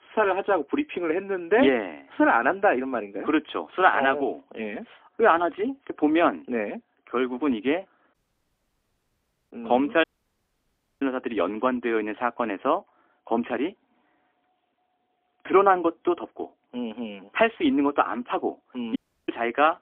수사를 하자고 브리핑을 했는데 예. 수사를 안 한다 이런 말인가요? 그렇죠. 수사 안 오. 하고. 예. 왜안 하지? 보면 네. 결국은 이게 음. 검찰 변호사들이 연관되어 있는 사건에서 검찰이 드러난 것도 덮고 팔수 있는 것도 안 파고 음. 이런 것들 자기가